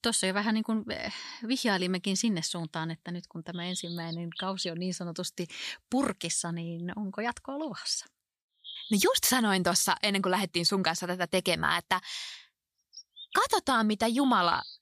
tuossa jo vähän niin kuin vihjailimmekin sinne suuntaan, että nyt kun tämä ensimmäinen kausi on niin sanotusti purkissa, niin onko jatkoa luvassa? No just sanoin tuossa ennen kuin lähdettiin sun kanssa tätä tekemään, että katsotaan mitä Jumala